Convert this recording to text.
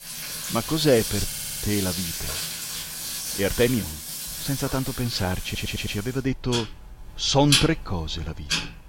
Ma cos'è per te la vita? E Artemio, senza tanto pensarci, aveva detto Son tre cose la vita.